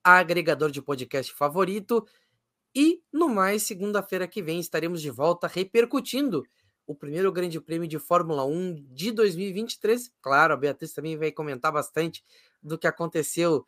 agregador de podcast favorito. E no mais, segunda-feira que vem, estaremos de volta repercutindo o primeiro Grande Prêmio de Fórmula 1 de 2023. Claro, a Beatriz também vai comentar bastante do que aconteceu.